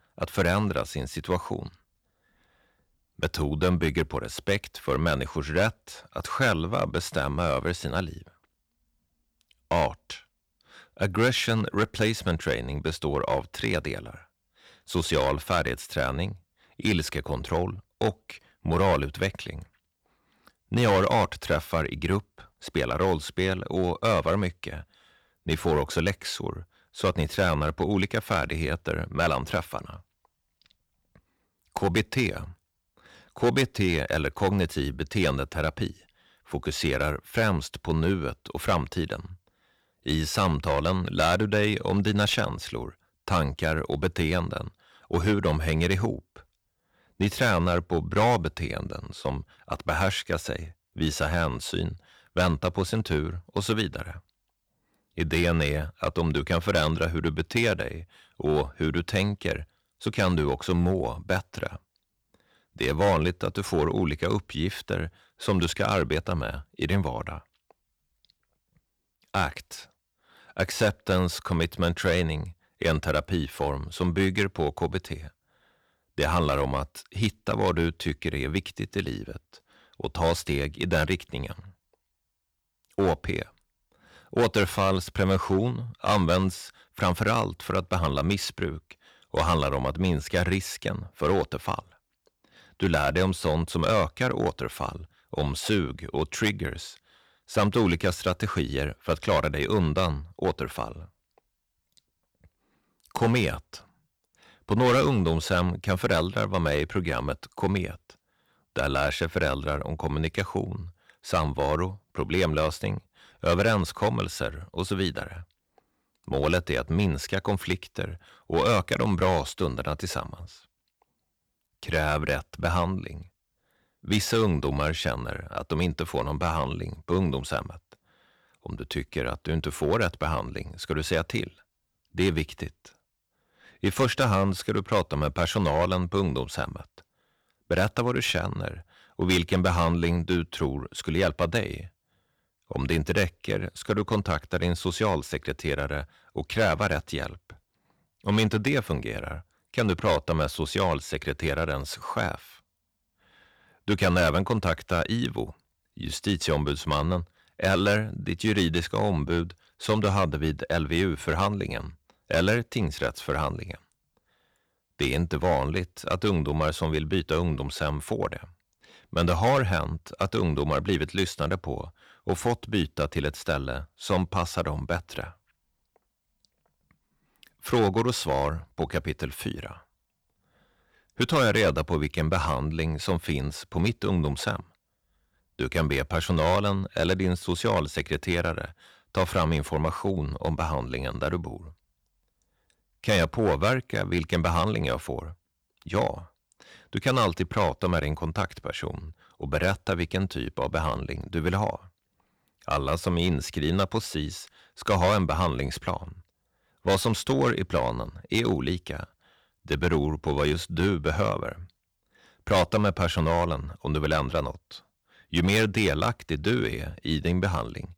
att förändra sin situation. Metoden bygger på respekt för människors rätt att själva bestämma över sina liv. ART. Aggression Replacement Training består av tre delar social färdighetsträning, ilskekontroll och moralutveckling. Ni har artträffar i grupp, spelar rollspel och övar mycket. Ni får också läxor så att ni tränar på olika färdigheter mellan träffarna. KBT KBT eller kognitiv beteendeterapi fokuserar främst på nuet och framtiden. I samtalen lär du dig om dina känslor tankar och beteenden och hur de hänger ihop. Ni tränar på bra beteenden som att behärska sig, visa hänsyn, vänta på sin tur och så vidare. Idén är att om du kan förändra hur du beter dig och hur du tänker så kan du också må bättre. Det är vanligt att du får olika uppgifter som du ska arbeta med i din vardag. ACT Acceptance Commitment Training en terapiform som bygger på KBT. Det handlar om att hitta vad du tycker är viktigt i livet och ta steg i den riktningen. OP. Återfallsprevention används framförallt för att behandla missbruk och handlar om att minska risken för återfall. Du lär dig om sånt som ökar återfall, om sug och triggers samt olika strategier för att klara dig undan återfall. Komet På några ungdomshem kan föräldrar vara med i programmet Komet. Där lär sig föräldrar om kommunikation, samvaro, problemlösning, överenskommelser och så vidare. Målet är att minska konflikter och öka de bra stunderna tillsammans. Kräv rätt behandling Vissa ungdomar känner att de inte får någon behandling på ungdomshemmet. Om du tycker att du inte får rätt behandling ska du säga till. Det är viktigt. I första hand ska du prata med personalen på ungdomshemmet. Berätta vad du känner och vilken behandling du tror skulle hjälpa dig. Om det inte räcker ska du kontakta din socialsekreterare och kräva rätt hjälp. Om inte det fungerar kan du prata med socialsekreterarens chef. Du kan även kontakta IVO, Justitieombudsmannen eller ditt juridiska ombud som du hade vid LVU-förhandlingen eller tingsrättsförhandlingen. Det är inte vanligt att ungdomar som vill byta ungdomshem får det, men det har hänt att ungdomar blivit lyssnade på och fått byta till ett ställe som passar dem bättre. Frågor och svar på kapitel 4 Hur tar jag reda på vilken behandling som finns på mitt ungdomshem? Du kan be personalen eller din socialsekreterare ta fram information om behandlingen där du bor. Kan jag påverka vilken behandling jag får? Ja. Du kan alltid prata med din kontaktperson och berätta vilken typ av behandling du vill ha. Alla som är inskrivna på SIS ska ha en behandlingsplan. Vad som står i planen är olika. Det beror på vad just du behöver. Prata med personalen om du vill ändra något. Ju mer delaktig du är i din behandling,